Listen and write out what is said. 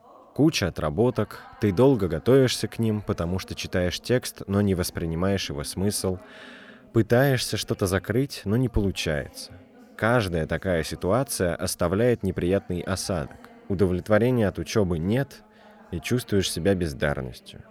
Куча отработок, ты долго готовишься к ним, потому что читаешь текст, но не воспринимаешь его смысл. Пытаешься что-то закрыть, но не получается каждая такая ситуация оставляет неприятный осадок. Удовлетворения от учебы нет, и чувствуешь себя бездарностью.